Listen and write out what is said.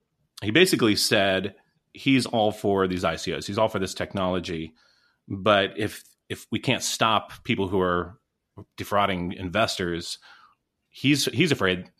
he basically said he's all for these icos he's all for this technology but if if we can't stop people who are defrauding investors he's he's afraid